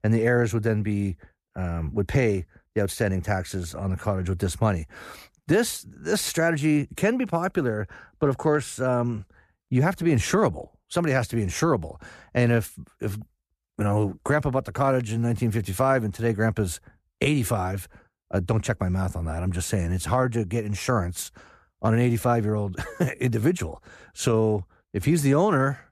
and the heirs would then be um, would pay the outstanding taxes on the cottage with this money this this strategy can be popular but of course um, you have to be insurable somebody has to be insurable and if if you know grandpa bought the cottage in 1955 and today grandpa's 85. Uh, don't check my math on that I'm just saying it's hard to get insurance on an 85 year old individual so if he's the owner